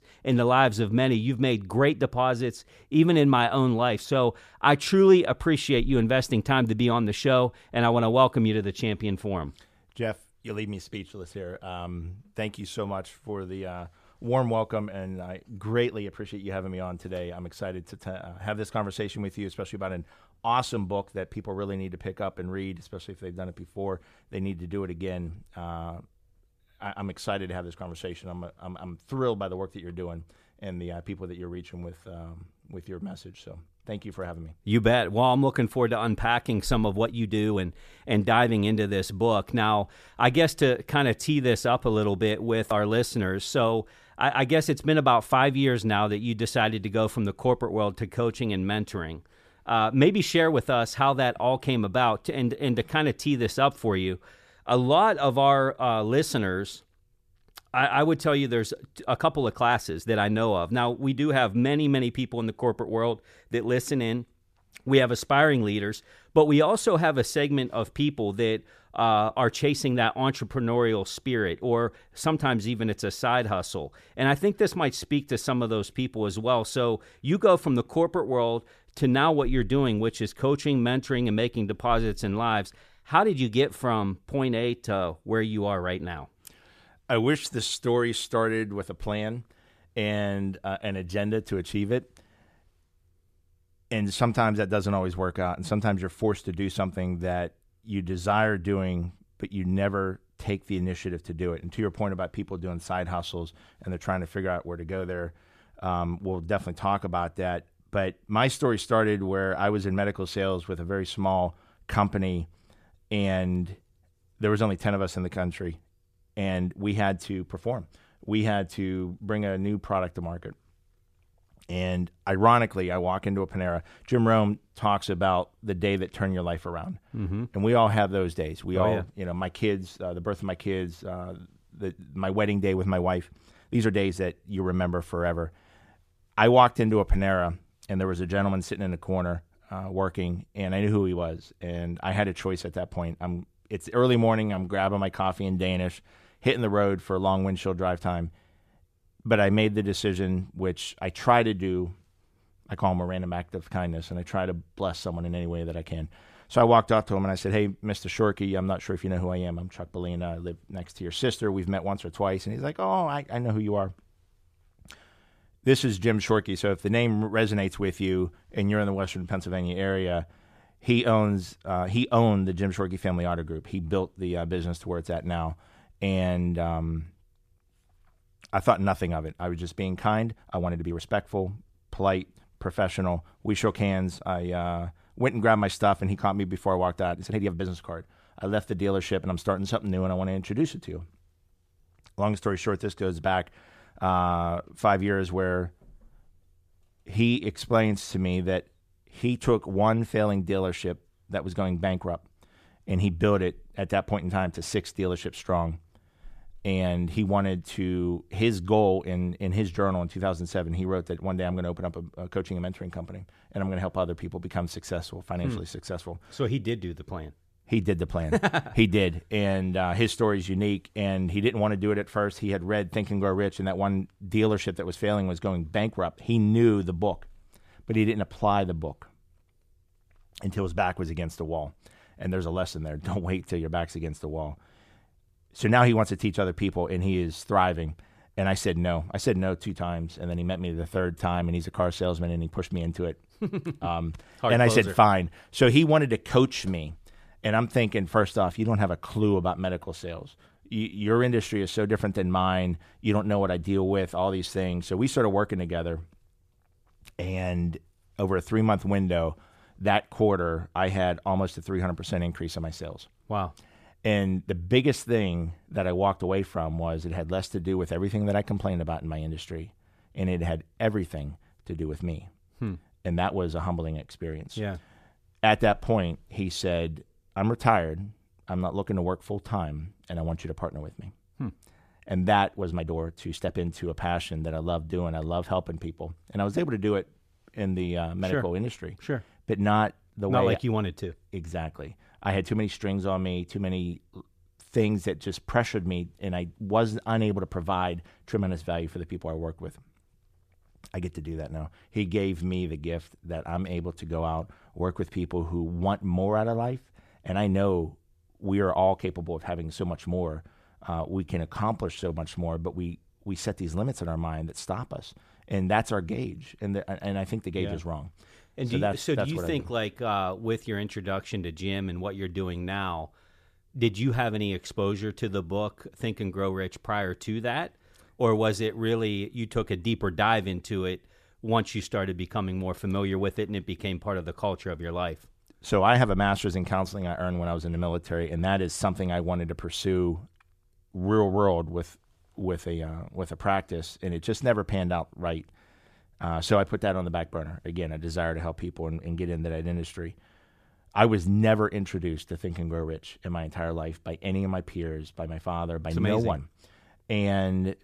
in the lives of many. You've made great deposits, even in my own life. So I truly appreciate you investing time to be on the show, and I want to welcome you to the Champion Forum. Jeff, you leave me speechless here. Um, thank you so much for the. Uh Warm welcome, and I greatly appreciate you having me on today. I'm excited to t- uh, have this conversation with you, especially about an awesome book that people really need to pick up and read, especially if they've done it before. They need to do it again. Uh, I- I'm excited to have this conversation. I'm, a, I'm, I'm thrilled by the work that you're doing and the uh, people that you're reaching with, um, with your message. So, thank you for having me. You bet. Well, I'm looking forward to unpacking some of what you do and, and diving into this book. Now, I guess to kind of tee this up a little bit with our listeners. So, I guess it's been about five years now that you decided to go from the corporate world to coaching and mentoring. Uh, maybe share with us how that all came about to, and and to kind of tee this up for you, a lot of our uh, listeners, I, I would tell you there's a couple of classes that I know of now we do have many, many people in the corporate world that listen in. We have aspiring leaders, but we also have a segment of people that, uh, are chasing that entrepreneurial spirit, or sometimes even it's a side hustle. And I think this might speak to some of those people as well. So you go from the corporate world to now what you're doing, which is coaching, mentoring, and making deposits in lives. How did you get from point A to where you are right now? I wish the story started with a plan and uh, an agenda to achieve it. And sometimes that doesn't always work out. And sometimes you're forced to do something that you desire doing but you never take the initiative to do it and to your point about people doing side hustles and they're trying to figure out where to go there um, we'll definitely talk about that but my story started where i was in medical sales with a very small company and there was only 10 of us in the country and we had to perform we had to bring a new product to market and ironically, I walk into a Panera. Jim Rome talks about the day that turned your life around, mm-hmm. and we all have those days. We oh, all, yeah. you know, my kids, uh, the birth of my kids, uh, the, my wedding day with my wife—these are days that you remember forever. I walked into a Panera, and there was a gentleman sitting in the corner, uh, working, and I knew who he was. And I had a choice at that point. I'm—it's early morning. I'm grabbing my coffee in Danish, hitting the road for a long windshield drive time. But I made the decision, which I try to do. I call them a random act of kindness, and I try to bless someone in any way that I can. So I walked off to him and I said, "Hey, Mister Shorkey. I'm not sure if you know who I am. I'm Chuck Bellina, I live next to your sister. We've met once or twice." And he's like, "Oh, I, I know who you are. This is Jim Shorkey. So if the name resonates with you and you're in the Western Pennsylvania area, he owns uh, he owned the Jim Shorkey Family Auto Group. He built the uh, business to where it's at now, and." um i thought nothing of it i was just being kind i wanted to be respectful polite professional we shook hands i uh, went and grabbed my stuff and he caught me before i walked out and said hey do you have a business card i left the dealership and i'm starting something new and i want to introduce it to you long story short this goes back uh, five years where he explains to me that he took one failing dealership that was going bankrupt and he built it at that point in time to six dealerships strong and he wanted to, his goal in, in his journal in 2007, he wrote that one day I'm gonna open up a, a coaching and mentoring company and I'm gonna help other people become successful, financially hmm. successful. So he did do the plan. He did the plan. he did. And uh, his story is unique. And he didn't wanna do it at first. He had read Think and Grow Rich and that one dealership that was failing was going bankrupt. He knew the book, but he didn't apply the book until his back was against the wall. And there's a lesson there don't wait till your back's against the wall. So now he wants to teach other people and he is thriving. And I said no. I said no two times. And then he met me the third time and he's a car salesman and he pushed me into it. Um, and closer. I said, fine. So he wanted to coach me. And I'm thinking, first off, you don't have a clue about medical sales. Y- your industry is so different than mine. You don't know what I deal with, all these things. So we started working together. And over a three month window, that quarter, I had almost a 300% increase in my sales. Wow and the biggest thing that i walked away from was it had less to do with everything that i complained about in my industry and it had everything to do with me hmm. and that was a humbling experience yeah. at that point he said i'm retired i'm not looking to work full-time and i want you to partner with me hmm. and that was my door to step into a passion that i love doing i love helping people and i was able to do it in the uh, medical sure. industry. sure but not. The Not like you wanted to, exactly. I had too many strings on me, too many things that just pressured me, and I was unable to provide tremendous value for the people I worked with. I get to do that now. He gave me the gift that I'm able to go out, work with people who want more out of life, and I know we are all capable of having so much more. Uh, we can accomplish so much more, but we, we set these limits in our mind that stop us, and that's our gauge. And the, and I think the gauge yeah. is wrong. And so, do you, that's, so do that's you what think, do. like, uh, with your introduction to Jim and what you're doing now, did you have any exposure to the book Think and Grow Rich prior to that, or was it really you took a deeper dive into it once you started becoming more familiar with it, and it became part of the culture of your life? So, I have a master's in counseling I earned when I was in the military, and that is something I wanted to pursue, real world with with a uh, with a practice, and it just never panned out right. Uh, so i put that on the back burner again a desire to help people and, and get into that industry i was never introduced to think and grow rich in my entire life by any of my peers by my father by it's no amazing. one and